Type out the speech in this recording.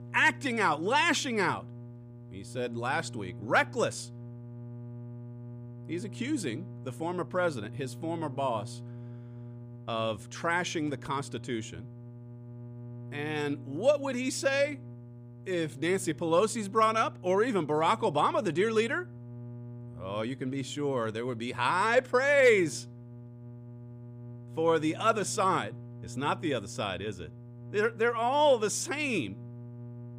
acting out, lashing out, he said last week, reckless. He's accusing the former president, his former boss, of trashing the Constitution. And what would he say if Nancy Pelosi's brought up, or even Barack Obama, the dear leader? Oh, you can be sure there would be high praise for the other side. It's not the other side, is it? They're, they're all the same.